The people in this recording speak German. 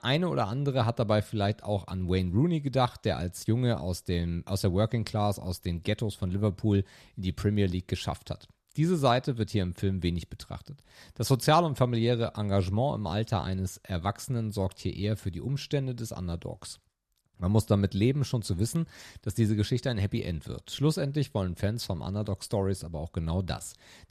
eine oder andere hat dabei vielleicht auch an Wayne Rooney gedacht, der als Junge aus, dem, aus der Working Class, aus den Ghettos von Liverpool in die Premier League geschafft hat. Diese Seite wird hier im Film wenig betrachtet. Das soziale und familiäre Engagement im Alter eines Erwachsenen sorgt hier eher für die Umstände des Underdogs. Man muss damit leben, schon zu wissen, dass diese Geschichte ein Happy End wird. Schlussendlich wollen Fans von Underdog Stories aber auch genau das.